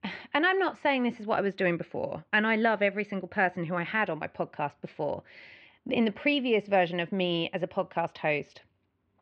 and i'm not saying this is what i was doing before and i love every single person who i had on my podcast before in the previous version of me as a podcast host